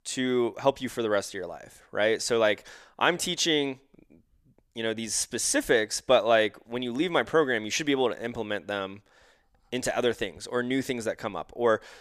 to help you for the rest of your life, right? So like, I'm teaching. You know these specifics, but like when you leave my program, you should be able to implement them into other things or new things that come up. Or